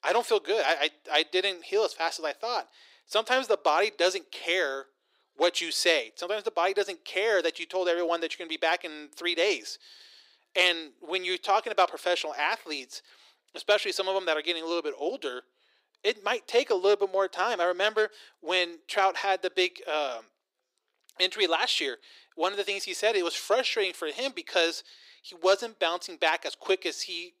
I don't feel good. I, I, I didn't heal as fast as I thought. Sometimes the body doesn't care what you say. Sometimes the body doesn't care that you told everyone that you're going to be back in three days. And when you're talking about professional athletes, Especially some of them that are getting a little bit older, it might take a little bit more time. I remember when Trout had the big um, injury last year, one of the things he said it was frustrating for him because he wasn't bouncing back as quick as he